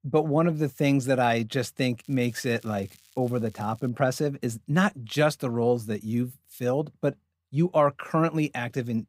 but one of the things that i just think makes it like over the top impressive is not just the roles that you've filled but you are currently active and